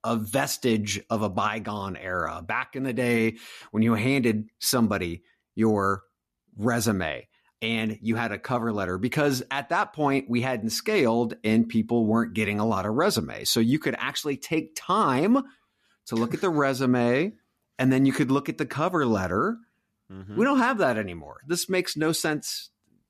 a vestige of a bygone era. Back in the day, when you handed somebody your resume and you had a cover letter, because at that point, we hadn't scaled and people weren't getting a lot of resumes. So, you could actually take time. To look at the resume, and then you could look at the cover letter. Mm-hmm. We don't have that anymore. This makes no sense